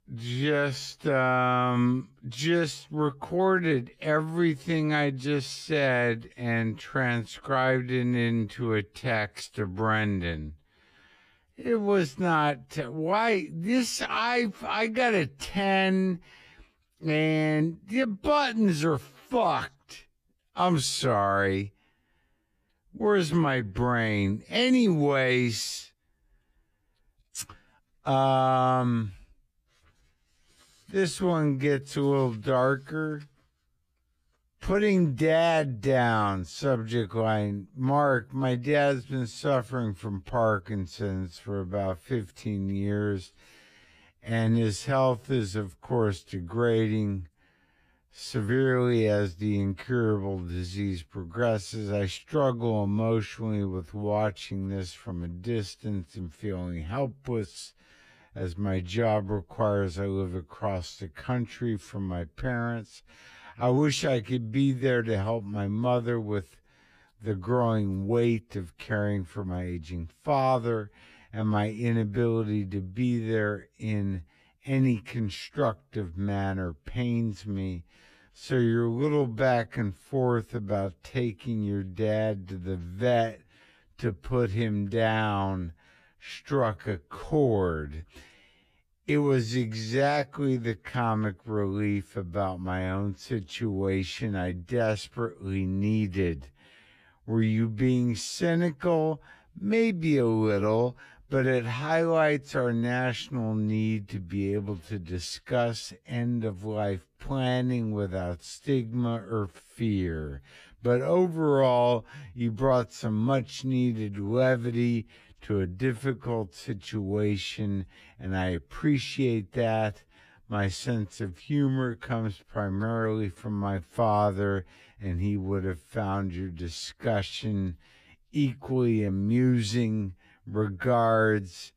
just um, just recorded everything I just said and transcribed it into a text to Brendan. It was not why this I I got a 10 and the buttons are fucked. I'm sorry. Where's my brain? Anyways, um, this one gets a little darker. Putting dad down, subject line. Mark, my dad's been suffering from Parkinson's for about 15 years, and his health is, of course, degrading. Severely as the incurable disease progresses, I struggle emotionally with watching this from a distance and feeling helpless as my job requires. I live across the country from my parents. I wish I could be there to help my mother with the growing weight of caring for my aging father, and my inability to be there in any constructive manner pains me. So, your little back and forth about taking your dad to the vet to put him down struck a chord. It was exactly the comic relief about my own situation I desperately needed. Were you being cynical? Maybe a little, but it highlights our national need to be able to discuss end of life planning without stigma or fear. But overall, you brought some much needed levity to a difficult situation, and I appreciate that. My sense of humor comes primarily from my father, and he would have found your discussion equally amusing. Regards,